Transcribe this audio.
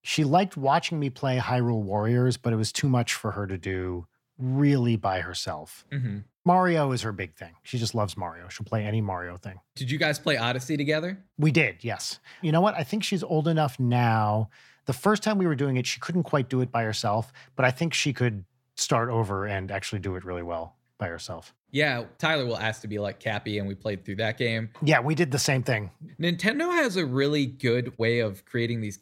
She liked watching me play Hyrule Warriors, but it was too much for her to do really by herself. Mm-hmm. Mario is her big thing. She just loves Mario. She'll play any Mario thing. Did you guys play Odyssey together? We did, yes. You know what? I think she's old enough now. The first time we were doing it, she couldn't quite do it by herself, but I think she could start over and actually do it really well by herself. Yeah, Tyler will ask to be like Cappy, and we played through that game. Yeah, we did the same thing. Nintendo has a really good way of creating these